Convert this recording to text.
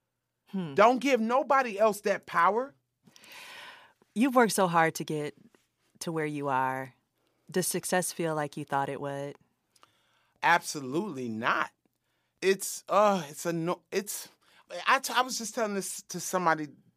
hmm. don't give nobody else that power you've worked so hard to get to where you are does success feel like you thought it would absolutely not it's uh it's a no it's i, t- I was just telling this to somebody